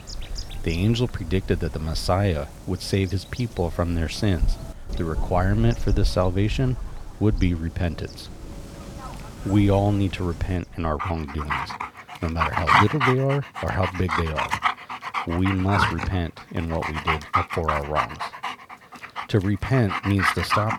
The angel predicted that the Messiah would save his people from their sins. The requirement for this salvation would be repentance. We all need to repent in our wrongdoings, no matter how little they are or how big they are. We must repent in what we did for our wrongs. To repent means to stop